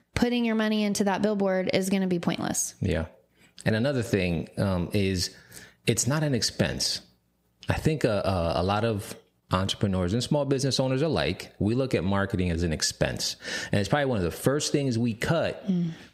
putting your money into that billboard is going to be pointless yeah and another thing um, is it's not an expense i think a, a, a lot of entrepreneurs and small business owners alike we look at marketing as an expense and it's probably one of the first things we cut